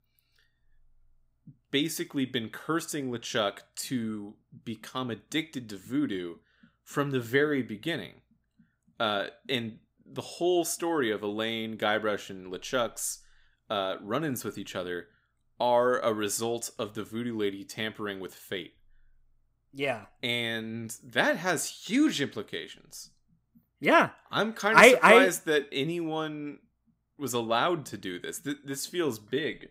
Basically, been cursing LeChuck to become addicted to voodoo from the very beginning. uh And the whole story of Elaine, Guybrush, and LeChuck's uh, run ins with each other are a result of the voodoo lady tampering with fate. Yeah. And that has huge implications. Yeah. I'm kind of surprised I, I... that anyone was allowed to do this. Th- this feels big.